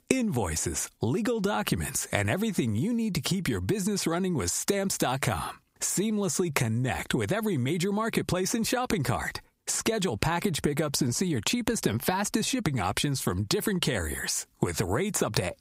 invoices, legal documents, and everything you need to keep your business running with Stamps.com seamlessly connect with every major marketplace and shopping cart. Schedule package pickups and see your cheapest and fastest shipping options from different carriers, with rates up to